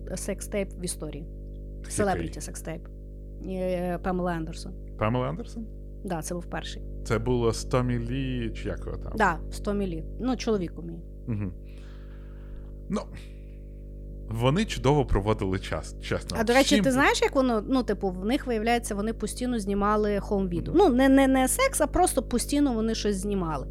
секс тейп в історії. Селебріті секс тейп Пемела Ендерсон. Пемеле Андерсон? Так, да, це був перший. Це було Стомілі чи якось там. Так, 10. Ну, чоловіку mm-hmm. мій. Ну. Mm-hmm. No. Вони чудово проводили час. чесно. А до речі, ти це... знаєш, як воно? Ну, типу, в них виявляється, вони постійно знімали хоум відеу. Uh-huh. Ну, не, не, не секс, а просто постійно вони щось знімали.